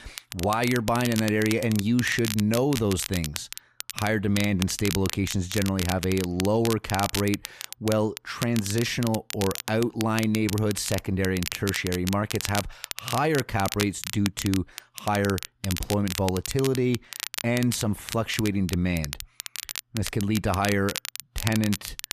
why you're buying in that area and you should know those things higher demand and stable locations generally have a lower cap rate while transitional or outlying neighborhoods secondary and tertiary markets have higher cap rates due to higher employment volatility and some fluctuating demand this can lead to higher tenant